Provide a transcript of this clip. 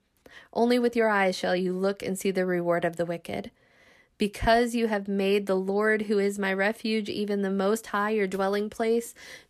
Only with your eyes shall you look and see the reward of the wicked. Because you have made the Lord who is my refuge even the most high your dwelling place